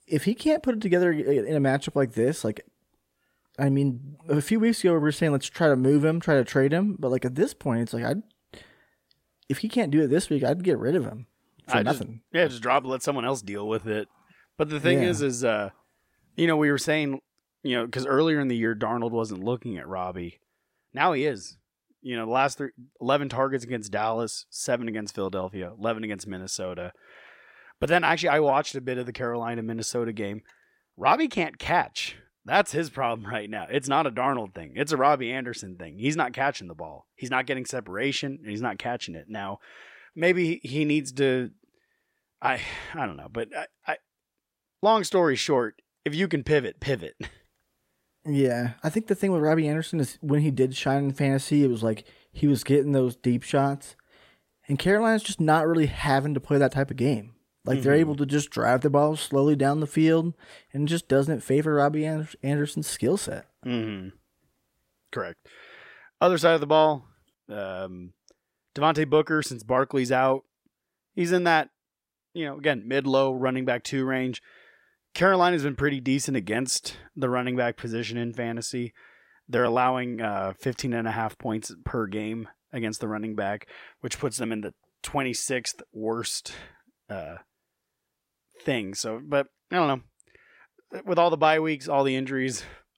if he can't put it together in a matchup like this, like I mean, a few weeks ago we were saying let's try to move him, try to trade him. But like at this point, it's like I. If he can't do it this week, I'd get rid of him for I nothing. Just, yeah, just drop, let someone else deal with it. But the thing yeah. is, is, uh, you know, we were saying, you know, because earlier in the year, Darnold wasn't looking at Robbie. Now he is, you know, the last three, 11 targets against Dallas, seven against Philadelphia, 11 against Minnesota. But then actually, I watched a bit of the Carolina Minnesota game. Robbie can't catch that's his problem right now it's not a darnold thing it's a robbie anderson thing he's not catching the ball he's not getting separation and he's not catching it now maybe he needs to i, I don't know but I, I long story short if you can pivot pivot yeah i think the thing with robbie anderson is when he did shine in fantasy it was like he was getting those deep shots and carolina's just not really having to play that type of game like mm-hmm. they're able to just drive the ball slowly down the field and just doesn't favor Robbie Anderson's skill set. hmm Correct. Other side of the ball, um Devontae Booker, since Barkley's out, he's in that, you know, again, mid low running back two range. Carolina's been pretty decent against the running back position in fantasy. They're allowing uh fifteen and a half points per game against the running back, which puts them in the twenty sixth worst uh Thing so, but I don't know with all the bye weeks, all the injuries,